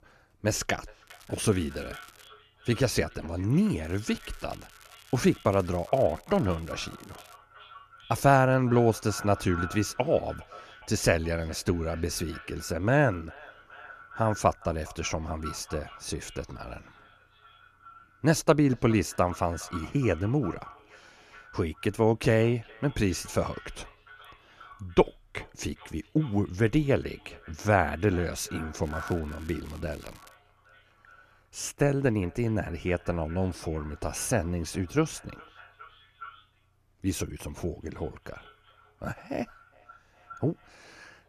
med skatt och så vidare fick jag se att den var nerviktad och fick bara dra 1800 kg. Affären blåstes naturligtvis av till säljarens stora besvikelse men han fattade eftersom han visste syftet med den. Nästa bil på listan fanns i Hedemora. Skicket var okej men priset för högt. Dock fick vi ovärdelig, värdelös information om bilmodellen. Ställ den inte i närheten av någon form av sändningsutrustning. Vi såg ut som fågelholkar. Jo.